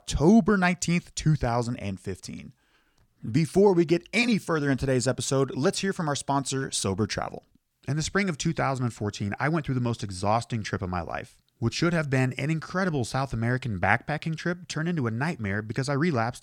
19th, 2015. Before we get any further in today's episode, let's hear from our sponsor, Sober Travel. In the spring of 2014, I went through the most exhausting trip of my life. What should have been an incredible South American backpacking trip turned into a nightmare because I relapsed